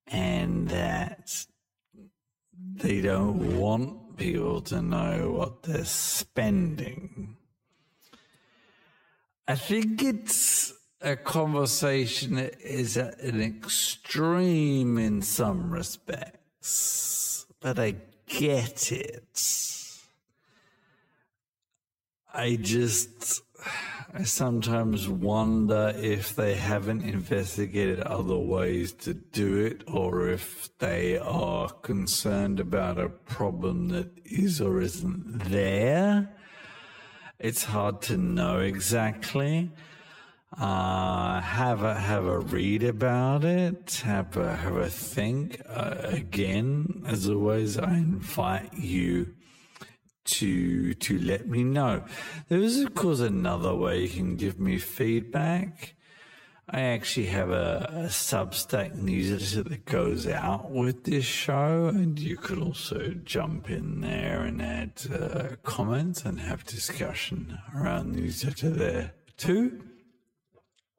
and that they don't mm. want people to know what they're spending i think it's a conversation that is at an extreme in some respects but i get it I just, I sometimes wonder if they haven't investigated other ways to do it, or if they are concerned about a problem that is or isn't there. It's hard to know exactly. Uh, have a have a read about it. Have a have a think. Uh, again, as always, I invite you to to let me know. There is of course another way you can give me feedback. I actually have a, a Substack newsletter that goes out with this show, and you could also jump in there and add uh, comments and have discussion around the newsletter there too.